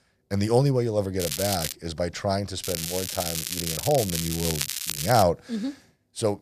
And the only way you'll ever get it back is by trying to spend more time eating at home than you will eating out. Mm-hmm. So